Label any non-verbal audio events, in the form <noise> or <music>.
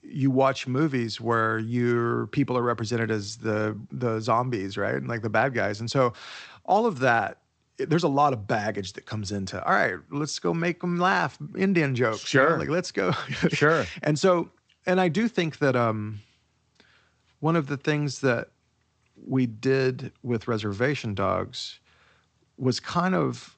You watch movies where your people are represented as the the zombies, right, and like the bad guys, and so all of that it, there's a lot of baggage that comes into, all right, let's go make them laugh Indian jokes, sure, you know, like let's go <laughs> sure and so and I do think that um one of the things that we did with reservation dogs was kind of